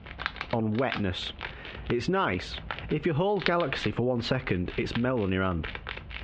on wetness it's nice if you hold galaxy for one second it's melted on your hand